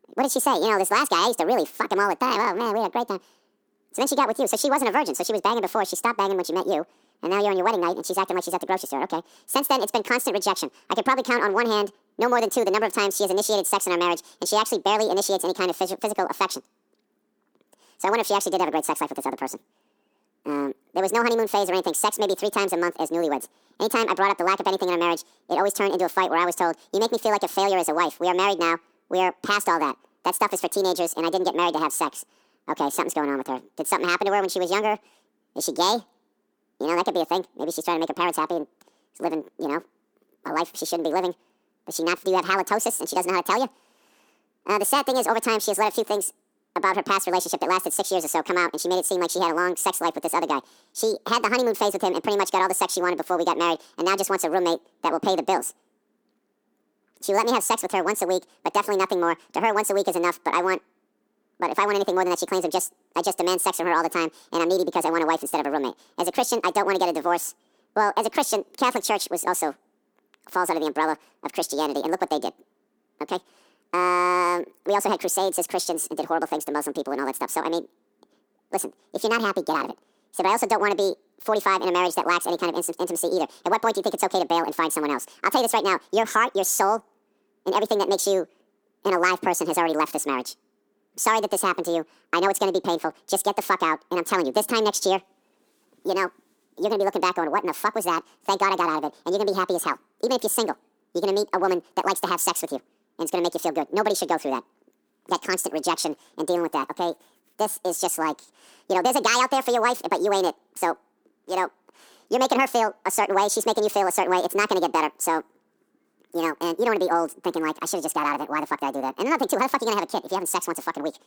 What did she say? You know, this last guy, I used to really fuck him all the time. Oh, man, we had a great time. So then she got with you. So she wasn't a virgin. So she was banging before, she stopped banging when she met you. And now you're on your wedding night and she's acting like she's at the grocery store. Okay. Since then, it's been constant rejection. I could probably count on one hand, no more than two, the number of times she has initiated sex in our marriage. And she actually barely initiates any kind of phys- physical affection. So I wonder if she actually did have a great sex life with this other person. Um, there was no honeymoon phase or anything, sex maybe three times a month as newlyweds anytime i brought up the lack of anything in our marriage it always turned into a fight where i was told you make me feel like a failure as a wife we are married now we're past all that that stuff is for teenagers and i didn't get married to have sex okay something's going on with her did something happen to her when she was younger is she gay you know that could be a thing maybe she's trying to make her parents happy and is living you know a life she shouldn't be living? Does she not? Do you have halitosis and she doesn't know how to tell you? Uh, the sad thing is, over time, she has let a few things about her past relationship that lasted six years or so come out, and she made it seem like she had a long sex life with this other guy. She had the honeymoon phase with him and pretty much got all the sex she wanted before we got married, and now just wants a roommate that will pay the bills she will let me have sex with her once a week but definitely nothing more to her once a week is enough but i want but if i want anything more than that she claims i'm just i just demand sex from her all the time and i'm needy because i want a wife instead of a roommate as a christian i don't want to get a divorce well as a christian catholic church was also falls under the umbrella of christianity and look what they did okay uh, we also had crusades as Christians and did horrible things to Muslim people and all that stuff. So, I mean, listen, if you're not happy, get out of it. He said, but I also don't want to be 45 in a marriage that lacks any kind of in- intimacy either. At what point do you think it's okay to bail and find someone else? I'll tell you this right now your heart, your soul, and everything that makes you an alive person has already left this marriage. Sorry that this happened to you. I know it's going to be painful. Just get the fuck out, and I'm telling you this time next year, you know, you're going to be looking back going, "What in the fuck was that? Thank God I got out of it, and you're going to be happy as hell. even if you're single, you're going to meet a woman that likes to have sex with you, and it's going to make you feel good. Nobody should go through that. That constant rejection and dealing with that, okay? This is just like, you know, there's a guy out there for your wife, but you ain't it. So, you know, you're making her feel a certain way. She's making you feel a certain way. It's not going to get better. So, you know, and you don't want to be old thinking, like, I should have just got out of it. Why the fuck did I do that? And another thing, too, how the fuck are you going to have a kid if you're having sex once a fucking week?